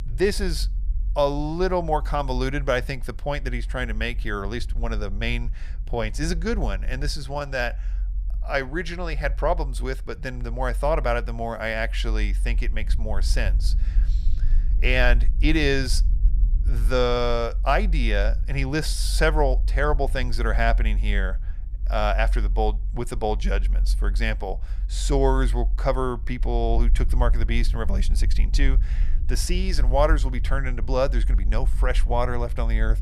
This is. A little more convoluted, but I think the point that he's trying to make here, or at least one of the main points, is a good one. And this is one that I originally had problems with, but then the more I thought about it, the more I actually think it makes more sense. And it is the idea, and he lists several terrible things that are happening here uh, after the bold with the bold judgments. For example, sores will cover people who took the mark of the beast in Revelation 16, sixteen two. The seas and waters will be turned into blood. There's going to be no fresh water left on the earth.